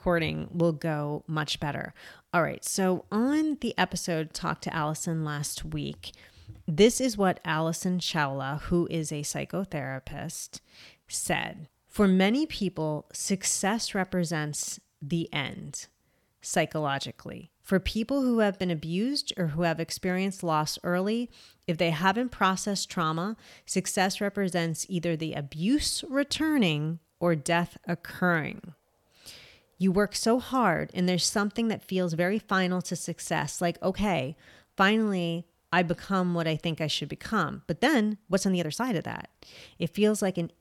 will go much better. All right, so on the episode, Talk to Allison last week, this is what Allison Chawla, who is a psychotherapist, said. "'For many people, success represents the end.'" Psychologically, for people who have been abused or who have experienced loss early, if they haven't processed trauma, success represents either the abuse returning or death occurring. You work so hard, and there's something that feels very final to success like, okay, finally I become what I think I should become. But then what's on the other side of that? It feels like an